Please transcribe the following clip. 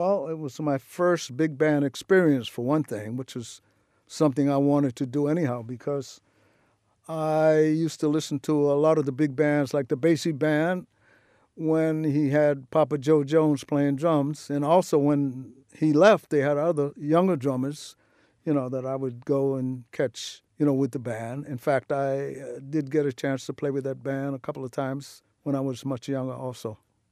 it was my first big band experience, for one thing, which was something I wanted to do anyhow, because I used to listen to a lot of the big bands, like the Basie Band, when he had Papa Joe Jones playing drums, and also when he left. They had other younger drummers, you know, that I would go and catch, you know, with the band. In fact, I did get a chance to play with that band a couple of times when I was much younger, also.